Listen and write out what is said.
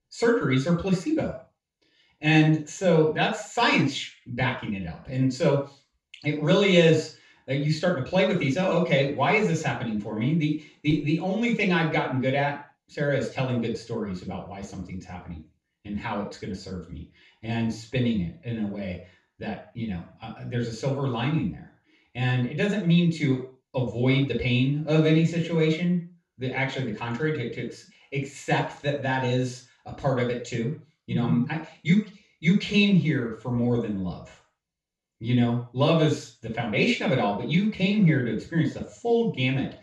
surgeries are placebo. And so that's science backing it up. And so it really is uh, you start to play with these oh okay, why is this happening for me? The the the only thing I've gotten good at Sarah is telling good stories about why something's happening and how it's going to serve me and spinning it in a way that, you know, uh, there's a silver lining there. And it doesn't mean to avoid the pain of any situation. The actually the contrary to, to ex- accept that that is a part of it too. You know, I'm, I you you came here for more than love. You know, love is the foundation of it all. But you came here to experience the full gamut